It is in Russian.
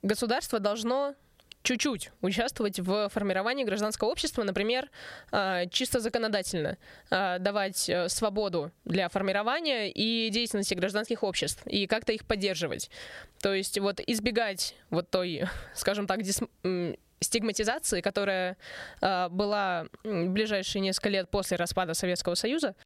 государство должно чуть-чуть участвовать в формировании гражданского общества, например, чисто законодательно давать свободу для формирования и деятельности гражданских обществ и как-то их поддерживать, то есть вот избегать вот той, скажем так, дис... стигматизации, которая была в ближайшие несколько лет после распада Советского Союза.